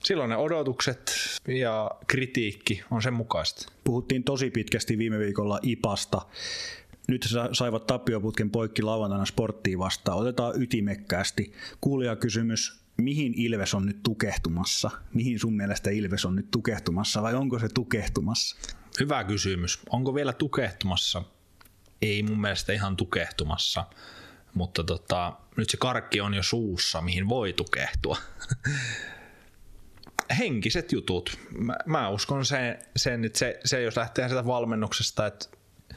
silloin ne odotukset ja kritiikki on sen mukaista. Puhuttiin tosi pitkästi viime viikolla IPAsta. Nyt saivat tapioputken poikki lauantaina sporttiin vastaan. Otetaan ytimekkäästi. Kuulija kysymys, mihin Ilves on nyt tukehtumassa? Mihin sun mielestä Ilves on nyt tukehtumassa vai onko se tukehtumassa? Hyvä kysymys. Onko vielä tukehtumassa? Ei mun mielestä ihan tukehtumassa. Mutta tota, nyt se karkki on jo suussa, mihin voi tukehtua. Henkiset jutut mä, uskon sen, sen että se, se, jos lähtee sitä valmennuksesta,